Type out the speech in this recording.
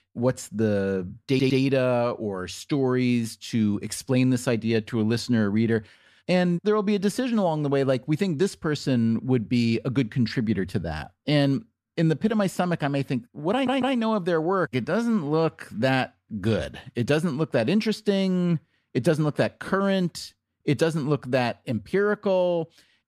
What's the data or stories to explain this idea to a listener or reader? And there will be a decision along the way. Like, we think this person would be a good contributor to that. And in the pit of my stomach, I may think, what I know of their work, it doesn't look that good. It doesn't look that interesting. It doesn't look that current. It doesn't look that empirical.